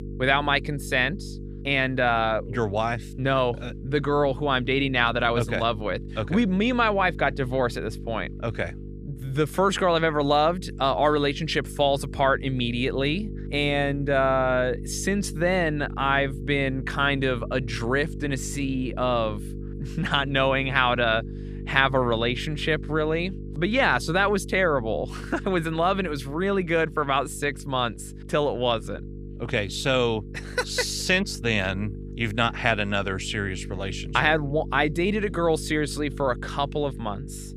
without my consent. And uh, your wife, no, uh, the girl who I'm dating now that I was okay. in love with. Okay. we me and my wife got divorced at this point. okay. The first girl I've ever loved, uh, our relationship falls apart immediately. and uh since then, I've been kind of adrift in a sea of not knowing how to have a relationship really. but yeah, so that was terrible. I was in love and it was really good for about six months till it wasn't. Okay, so since then you've not had another serious relationship. I had I dated a girl seriously for a couple of months,